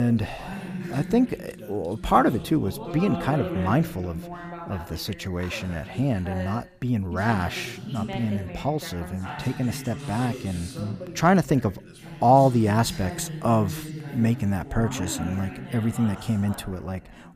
I think part of it too was being kind of mindful of. Of the situation at hand and not being rash, not being impulsive, and taking a step back and trying to think of all the aspects of making that purchase and like everything that came into it. Like,